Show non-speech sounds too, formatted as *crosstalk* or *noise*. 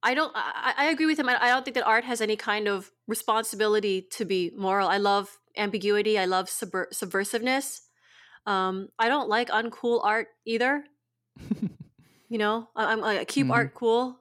I don't, I, I agree with him. I, I don't think that art has any kind of responsibility to be moral. I love ambiguity. I love subver- subversiveness. Um, I don't like uncool art either. *laughs* you know, I, I, I keep mm-hmm. art cool.